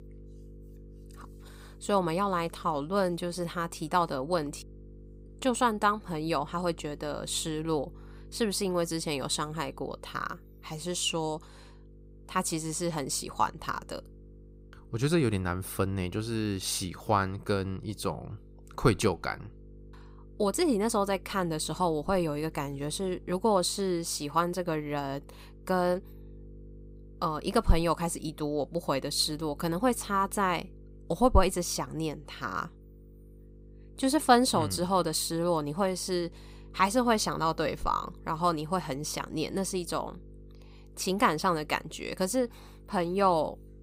。好，所以我们要来讨论，就是他提到的问题。就算当朋友，他会觉得失落，是不是因为之前有伤害过他？还是说他其实是很喜欢他的？我觉得这有点难分呢，就是喜欢跟一种愧疚感。我自己那时候在看的时候，我会有一个感觉是，如果是喜欢这个人跟，跟呃一个朋友开始一读我不回的失落，可能会差在我会不会一直想念他。就是分手之后的失落，嗯、你会是还是会想到对方，然后你会很想念，那是一种情感上的感觉。可是朋友。